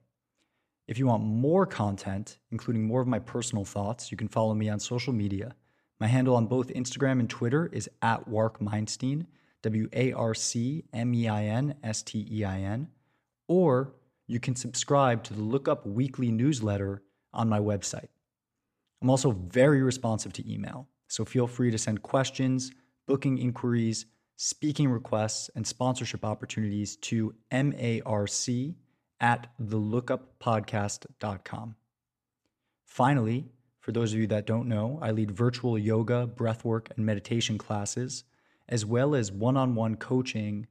If you want more content, including more of my personal thoughts, you can follow me on social media. My handle on both Instagram and Twitter is at Warkmeinstein, W A R C M E I N S T E I N. Or you can subscribe to the Look Up weekly newsletter on my website. I'm also very responsive to email, so feel free to send questions, booking inquiries, speaking requests, and sponsorship opportunities to M A R C at thelookuppodcast.com. Finally, for those of you that don't know, I lead virtual yoga, breathwork, and meditation classes, as well as one on one coaching